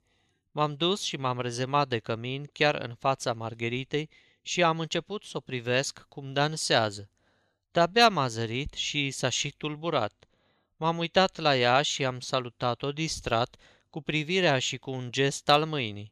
M-am dus și m-am rezemat de cămin chiar în fața margheritei și am început să o privesc cum dansează. Dabia m-a zărit și s-a și tulburat. M-am uitat la ea și am salutat-o distrat cu privirea și cu un gest al mâinii.